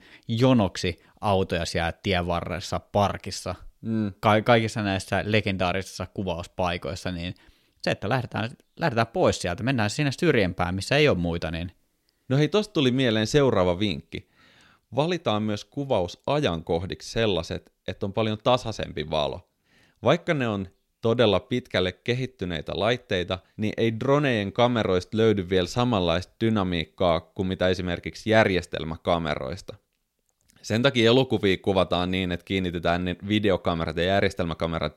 jonoksi autoja siellä tievarressa parkissa, mm. Ka- kaikissa näissä legendaarisissa kuvauspaikoissa, niin se, että lähdetään, lähdetään pois sieltä, mennään sinne syrjempään, missä ei ole muita, niin No hei, tosta tuli mieleen seuraava vinkki. Valitaan myös kuvausajankohdiksi sellaiset, että on paljon tasaisempi valo. Vaikka ne on todella pitkälle kehittyneitä laitteita, niin ei dronejen kameroista löydy vielä samanlaista dynamiikkaa kuin mitä esimerkiksi järjestelmäkameroista. Sen takia elokuvia kuvataan niin, että kiinnitetään niin videokamerat ja järjestelmäkamerat